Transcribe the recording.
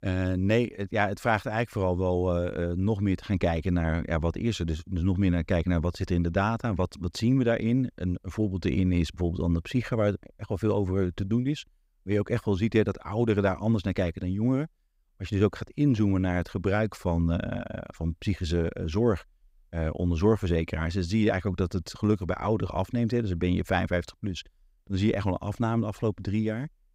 nee, het, ja, het vraagt eigenlijk vooral wel uh, uh, nog meer te gaan kijken naar ja, wat is er. Dus, dus nog meer naar kijken naar wat zit er in de data. Wat, wat zien we daarin? Een voorbeeld erin is bijvoorbeeld aan de psyche, waar het echt wel veel over te doen is. Maar je ook echt wel ziet hè, dat ouderen daar anders naar kijken dan jongeren. Als je dus ook gaat inzoomen naar het gebruik van, uh, van psychische zorg uh, onder zorgverzekeraars, dan zie je eigenlijk ook dat het gelukkig bij ouderen afneemt. Hè, dus dan ben je 55 plus. Dan zie je echt wel een afname de afgelopen drie jaar.